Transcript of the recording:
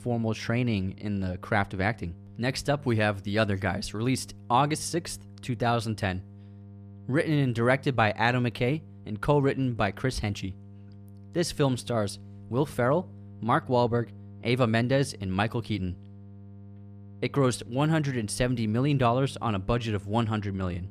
training in the craft of acting. Next up we have the other guys, released August 6th, 2010, written and directed by Adam McKay and co-written by Chris Henchy. This film stars Will Ferrell, Mark Wahlberg, Ava Mendes, and Michael Keaton. It grossed 170 million dollars on a budget of 100 million.